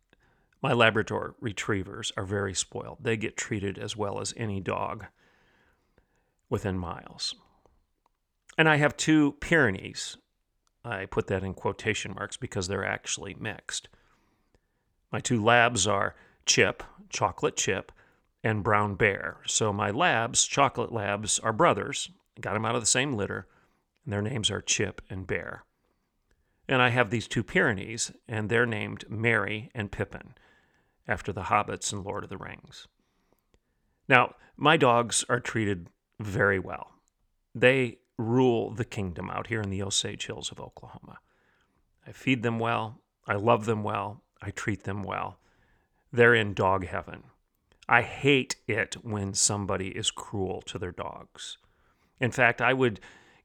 My Labrador retrievers are very spoiled. They get treated as well as any dog within miles, and I have two Pyrenees. I put that in quotation marks because they're actually mixed. My two labs are Chip, Chocolate Chip, and Brown Bear. So my labs, chocolate labs, are brothers. I got them out of the same litter, and their names are Chip and Bear. And I have these two Pyrenees, and they're named Mary and Pippin. After the Hobbits and Lord of the Rings. Now, my dogs are treated very well. They rule the kingdom out here in the Osage Hills of Oklahoma. I feed them well, I love them well, I treat them well. They're in dog heaven. I hate it when somebody is cruel to their dogs. In fact, I would